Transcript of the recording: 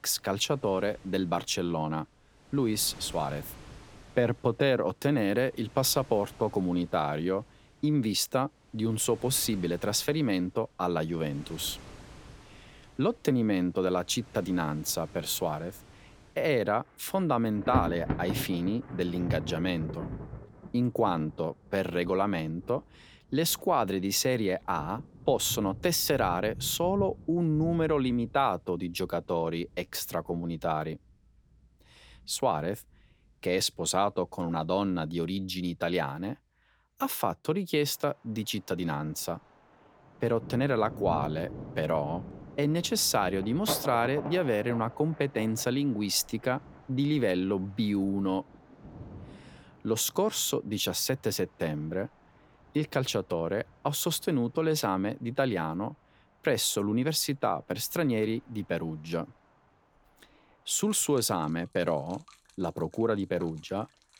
calciatore del Barcellona, Luis Suarez, per poter ottenere il passaporto comunitario in vista di un suo possibile trasferimento alla Juventus. L'ottenimento della cittadinanza per Suarez era fondamentale ai fini dell'ingaggiamento, in quanto per regolamento le squadre di serie A Possono tesserare solo un numero limitato di giocatori extracomunitari. Suarez, che è sposato con una donna di origini italiane, ha fatto richiesta di cittadinanza, per ottenere la quale, però, è necessario dimostrare di avere una competenza linguistica di livello B1. Lo scorso 17 settembre, il calciatore ha sostenuto l'esame d'italiano presso l'Università per Stranieri di Perugia. Sul suo esame, però, la Procura di Perugia